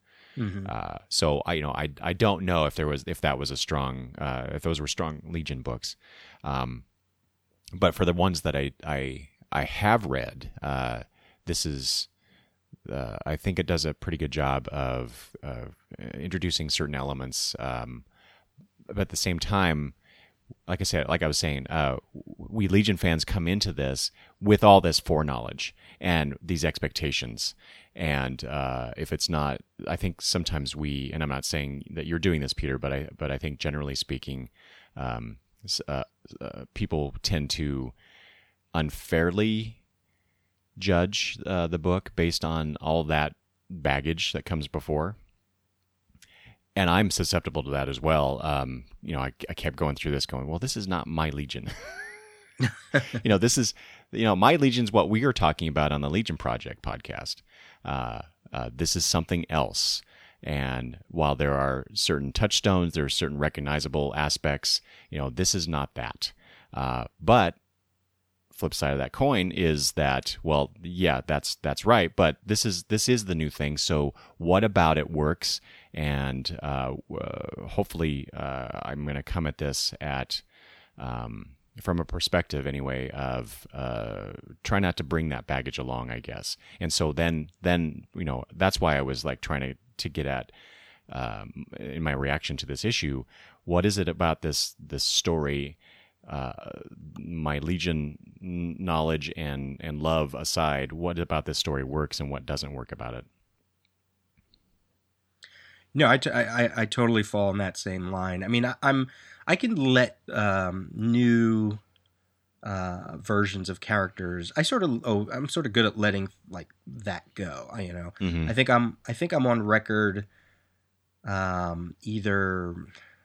Uh, so I, you know, I, I don't know if there was, if that was a strong, uh, if those were strong Legion books. Um, but for the ones that I, I, I have read, uh, this is, uh, I think it does a pretty good job of, uh, of introducing certain elements, um, but at the same time like i said like i was saying uh we legion fans come into this with all this foreknowledge and these expectations and uh if it's not i think sometimes we and i'm not saying that you're doing this peter but i but i think generally speaking um uh, uh people tend to unfairly judge uh, the book based on all that baggage that comes before and I'm susceptible to that as well. Um, you know, I, I kept going through this, going, "Well, this is not my legion. you know, this is, you know, my legion's what we are talking about on the Legion Project podcast. Uh, uh, this is something else. And while there are certain touchstones, there are certain recognizable aspects. You know, this is not that. Uh, but flip side of that coin is that, well, yeah, that's that's right. But this is this is the new thing. So what about it works? And uh, uh, hopefully uh, I'm going to come at this at um, from a perspective anyway of uh, try not to bring that baggage along, I guess, and so then then, you know, that's why I was like trying to, to get at um, in my reaction to this issue, what is it about this this story, uh, my legion knowledge and and love aside? What about this story works and what doesn't work about it? No, I, t- I, I, I totally fall on that same line. I mean, I, I'm, I can let, um, new, uh, versions of characters. I sort of, Oh, I'm sort of good at letting like that go. I, you know, mm-hmm. I think I'm, I think I'm on record, um, either,